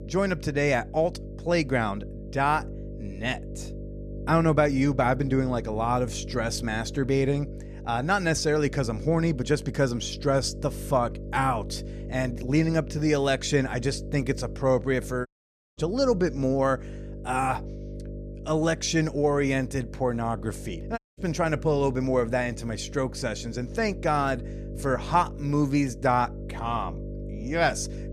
join up today at altplayground.net. I don't know about you, but I've been doing like a lot of stress masturbating. Uh, not necessarily because I'm horny, but just because I'm stressed the fuck out. And leading up to the election, I just think it's appropriate for watch a little bit more uh, election-oriented pornography. And just been trying to pull a little bit more of that into my stroke sessions. And thank God for Hotmovies.com. Yes.